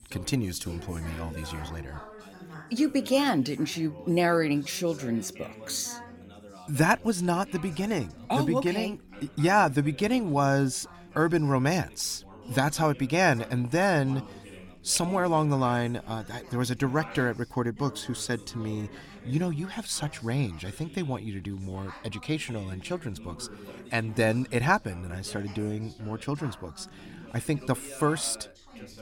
continues to employ me all these years later. You began, didn't you, narrating children's books? That was not the beginning. Oh, the beginning? Okay. Yeah, the beginning was urban romance. That's how it began. And then somewhere along the line, uh, there was a director at Recorded Books who said to me, You know, you have such range. I think they want you to do more educational and children's books. And then it happened, and I started doing more children's books. I think the first